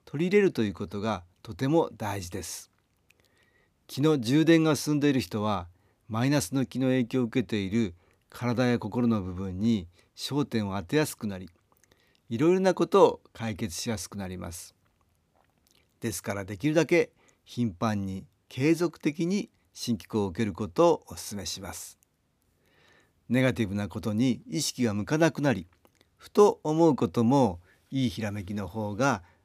取り入れるということがとても大事です。気の充電が進んでいる人は、マイナスの気の影響を受けている体や心の部分に焦点を当てやすくなり、いろいろなことを解決しやすくなります。ですからできるだけ頻繁に継続的に新規工を受けることをお勧めします。ネガティブなことに意識が向かなくなり、ふと思うこともいいひらめきの方が